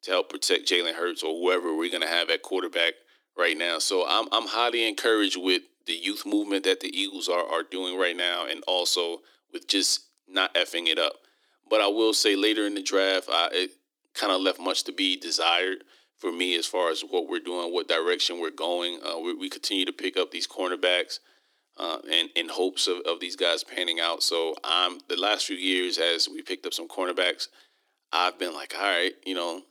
to help protect Jalen Hurts or whoever we're going to have at quarterback right now. So I'm I'm highly encouraged with the youth movement that the Eagles are are doing right now and also with just not effing it up. But I will say later in the draft, I it kind of left much to be desired. For me, as far as what we're doing, what direction we're going, uh, we, we continue to pick up these cornerbacks, uh, and in hopes of, of these guys panning out. So I'm the last few years as we picked up some cornerbacks, I've been like, all right, you know,